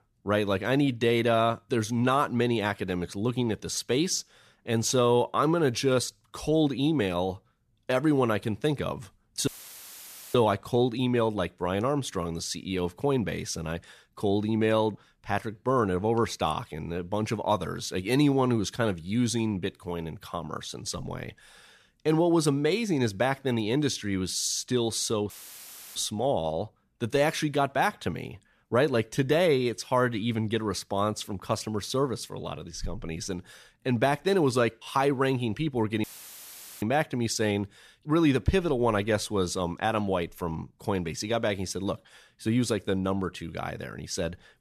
right? Like, I need data. There's not many academics looking at the space. And so I'm going to just cold email everyone I can think of. So I cold emailed like Brian Armstrong, the CEO of Coinbase, and I cold emailed Patrick Byrne of Overstock and a bunch of others, like anyone who was kind of using Bitcoin in commerce in some way. And what was amazing is back then the industry was still so small that they actually got back to me. Right, like today, it's hard to even get a response from customer service for a lot of these companies, and and back then it was like high ranking people were getting back to me saying, really the pivotal one I guess was um, Adam White from Coinbase. He got back and he said, look, so he was like the number two guy there, and he said